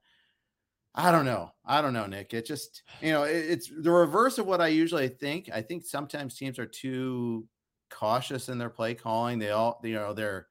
i don't know i don't know nick it just you know it, it's the reverse of what i usually think i think sometimes teams are too cautious in their play calling they all you know they're